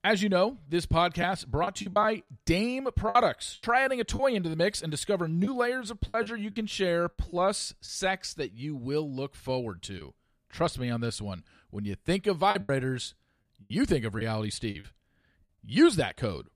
As you know, this podcast brought to you by Dame Products. Try adding a toy into the mix and discover new layers of pleasure you can share, plus sex that you will look forward to. Trust me on this one. When you think of vibrators, you think of Reality Steve. Use that code,